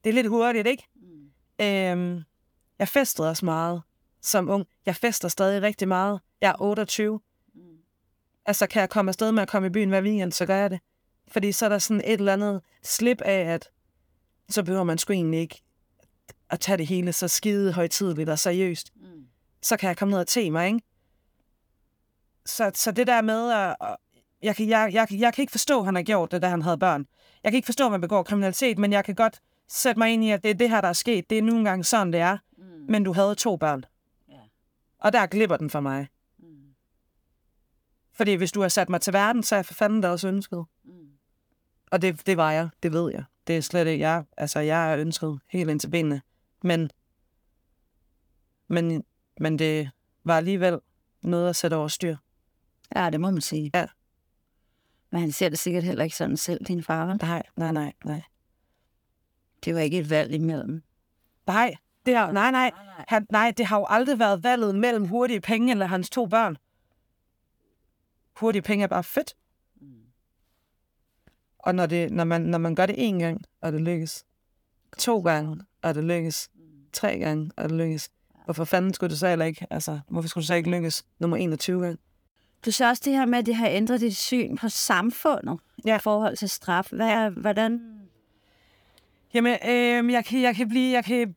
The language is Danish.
Det er lidt hurtigt, ikke? Mm. Øhm, jeg fester også meget som ung. Jeg fester stadig rigtig meget. Jeg er 28. Mm. Altså, kan jeg komme afsted med at komme i byen hver weekend, så gør jeg det. Fordi så er der sådan et eller andet slip af, at så behøver man sgu egentlig ikke at tage det hele så skide højtidligt og seriøst så kan jeg komme ned og tæme mig, ikke? Så, så det der med at... Jeg, jeg, jeg, jeg kan ikke forstå, at han har gjort det, da han havde børn. Jeg kan ikke forstå, at man begår kriminalitet, men jeg kan godt sætte mig ind i, at det er det her, der er sket. Det er nogle gange sådan, det er. Men du havde to børn. Og der glipper den for mig. Fordi hvis du har sat mig til verden, så er jeg for fanden også ønsket. Og det, det var jeg. Det ved jeg. Det er slet ikke... jeg. Altså, jeg er ønsket helt ind til Men... men men det var alligevel noget at sætte over styr. Ja, det må man sige. Ja. Men han ser det sikkert heller ikke sådan selv, din far. Nej, nej, nej, Det var ikke et valg imellem. Nej, det har, nej, nej. Han, nej det har jo aldrig været valget mellem hurtige penge eller hans to børn. Hurtige penge er bare fedt. Mm. Og når, det, når, man, når man gør det én gang, og det lykkes. To gange, og det lykkes. Mm. Tre gange, og det lykkes. Hvorfor fanden skulle det så ikke, hvorfor altså, skulle sige ikke lykkes nummer 21 gang. Du siger også det her med, at det har ændret dit syn på samfundet ja. i forhold til straf. Hvad er, hvordan? Jamen, øh, jeg, kan, jeg kan blive, jeg kan,